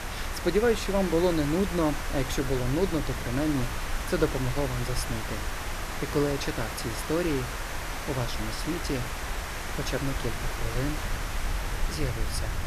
Сподіваюсь, що вам було не нудно, а якщо було нудно, то принаймні. Це допомогло вам заснути, і коли я читав ці історії, у вашому світі хоча б на кілька хвилин з'явився